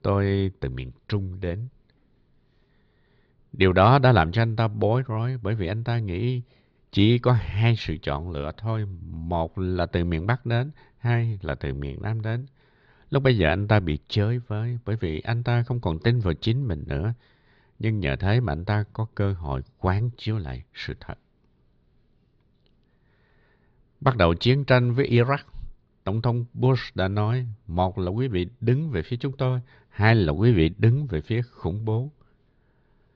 tôi từ miền Trung đến. Điều đó đã làm cho anh ta bối rối bởi vì anh ta nghĩ chỉ có hai sự chọn lựa thôi, một là từ miền Bắc đến, hai là từ miền Nam đến. Lúc bây giờ anh ta bị chơi với bởi vì anh ta không còn tin vào chính mình nữa. Nhưng nhờ thế mà anh ta có cơ hội quán chiếu lại sự thật. Bắt đầu chiến tranh với Iraq, Tổng thống Bush đã nói một là quý vị đứng về phía chúng tôi, hai là quý vị đứng về phía khủng bố.